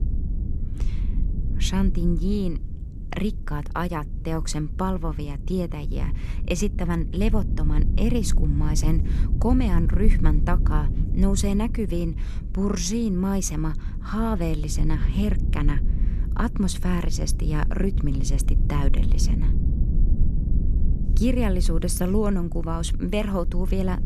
Shantin Rikkaat ajatteoksen palvovia tietäjiä esittävän levottoman eriskummaisen, komean ryhmän takaa nousee näkyviin pursiin maisema haaveellisena, herkkänä, atmosfäärisesti ja rytmillisesti täydellisenä. Kirjallisuudessa luonnonkuvaus verhoutuu vielä